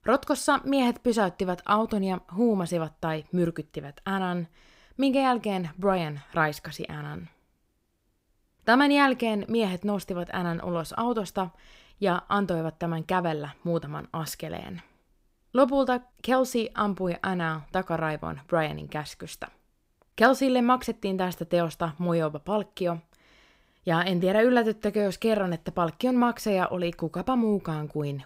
Rotkossa miehet pysäyttivät auton ja huumasivat tai myrkyttivät Annan, minkä jälkeen Brian raiskasi Annan. Tämän jälkeen miehet nostivat Annan ulos autosta ja antoivat tämän kävellä muutaman askeleen. Lopulta Kelsey ampui Annaa takaraivoon Brianin käskystä. Kelsille maksettiin tästä teosta mujova palkkio. Ja en tiedä yllätyttäkö, jos kerron, että palkkion maksaja oli kukapa muukaan kuin